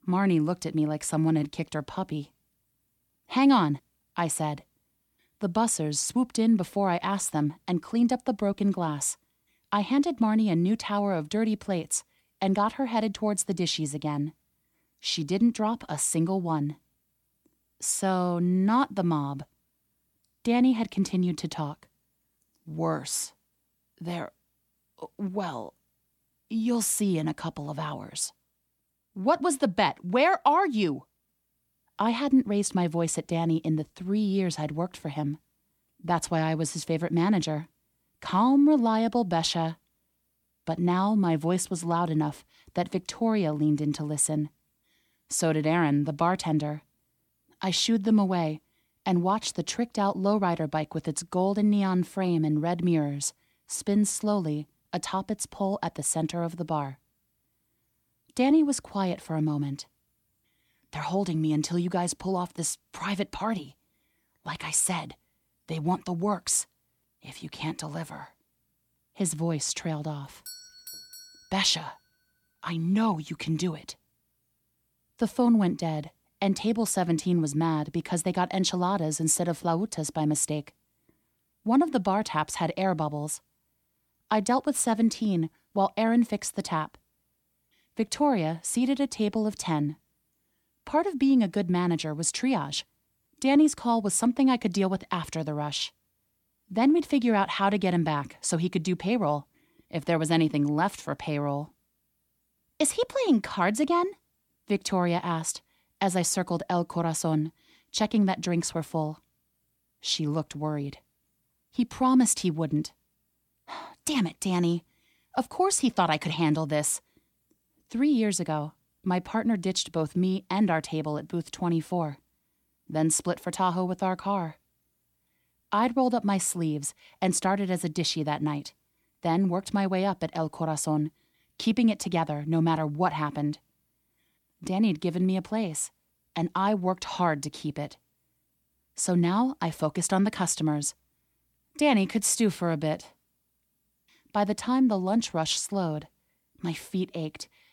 Marnie looked at me like someone had kicked her puppy. Hang on, I said. The bussers swooped in before I asked them and cleaned up the broken glass. I handed Marnie a new tower of dirty plates and got her headed towards the dishes again. She didn't drop a single one so not the mob danny had continued to talk worse there well you'll see in a couple of hours what was the bet where are you i hadn't raised my voice at danny in the 3 years i'd worked for him that's why i was his favorite manager calm reliable besha but now my voice was loud enough that victoria leaned in to listen so did aaron the bartender I shooed them away, and watched the tricked out lowrider bike with its golden neon frame and red mirrors spin slowly atop its pole at the center of the bar. Danny was quiet for a moment. They're holding me until you guys pull off this private party. Like I said, they want the works if you can't deliver. His voice trailed off. Besha, I know you can do it. The phone went dead. And table 17 was mad because they got enchiladas instead of flautas by mistake. One of the bar taps had air bubbles. I dealt with 17 while Aaron fixed the tap. Victoria seated a table of 10. Part of being a good manager was triage. Danny's call was something I could deal with after the rush. Then we'd figure out how to get him back so he could do payroll, if there was anything left for payroll. Is he playing cards again? Victoria asked. As I circled El Corazon, checking that drinks were full. She looked worried. He promised he wouldn't. Damn it, Danny. Of course he thought I could handle this. Three years ago, my partner ditched both me and our table at Booth 24, then split for Tahoe with our car. I'd rolled up my sleeves and started as a dishy that night, then worked my way up at El Corazon, keeping it together no matter what happened danny had given me a place, and I worked hard to keep it. So now I focused on the customers. Danny could stew for a bit. By the time the lunch rush slowed, my feet ached,